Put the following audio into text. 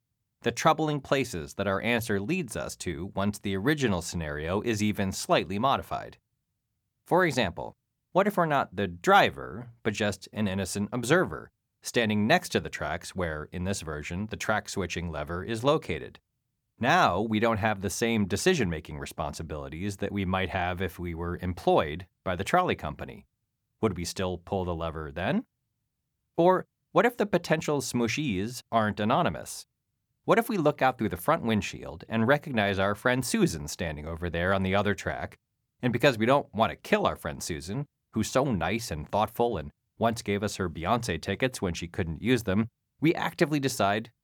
the troubling places that our answer leads us to once the original scenario is even slightly modified. For example, what if we're not the driver, but just an innocent observer, standing next to the tracks where, in this version, the track switching lever is located? Now we don't have the same decision making responsibilities that we might have if we were employed by the trolley company. Would we still pull the lever then? Or what if the potential smooshies aren't anonymous? What if we look out through the front windshield and recognize our friend Susan standing over there on the other track, and because we don't want to kill our friend Susan, who's so nice and thoughtful and once gave us her Beyonce tickets when she couldn't use them, we actively decide